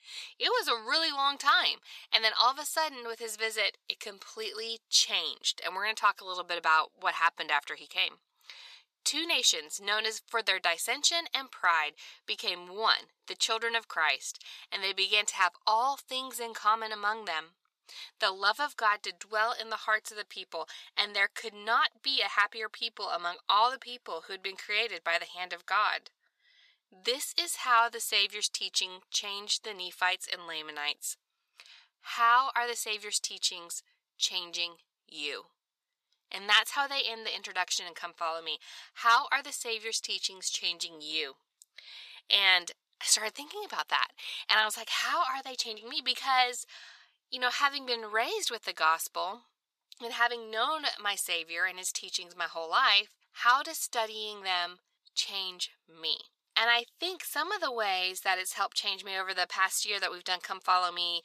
it was a really long time and then all of a sudden with his visit it completely changed and we're going to talk a little bit about what happened after he came. two nations known as for their dissension and pride became one the children of christ and they began to have all things in common among them the love of god did dwell in the hearts of the people and there could not be a happier people among all the people who had been created by the hand of god. This is how the Savior's teaching changed the Nephites and Lamanites. How are the Savior's teachings changing you? And that's how they end the introduction and come follow me. How are the Savior's teachings changing you? And I started thinking about that. And I was like, how are they changing me? Because, you know, having been raised with the gospel and having known my Savior and his teachings my whole life, how does studying them change me? And I think some of the ways that it's helped change me over the past year that we've done come follow me